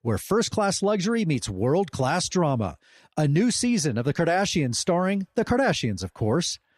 where first class luxury meets world class drama, a new season of The Kardashians, starring The Kardashians, of course,